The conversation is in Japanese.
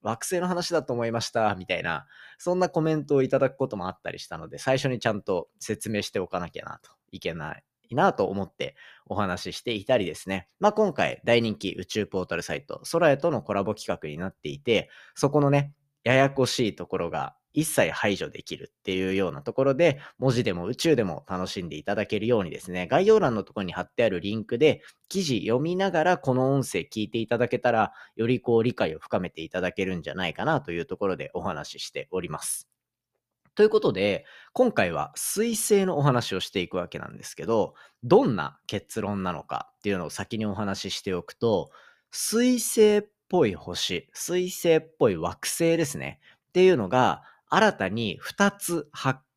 惑星の話だと思いました、みたいな、そんなコメントをいただくこともあったりしたので、最初にちゃんと説明しておかなきゃな、といけないな、と思ってお話ししていたりですね。まあ、今回、大人気宇宙ポータルサイト、空へとのコラボ企画になっていて、そこのね、ややこしいところが、一切排除できるっていうようなところで文字でも宇宙でも楽しんでいただけるようにですね概要欄のところに貼ってあるリンクで記事読みながらこの音声聞いていただけたらよりこう理解を深めていただけるんじゃないかなというところでお話ししておりますということで今回は水星のお話をしていくわけなんですけどどんな結論なのかっていうのを先にお話ししておくと水星っぽい星水星っぽい惑星ですねっていうのが新たに2つ発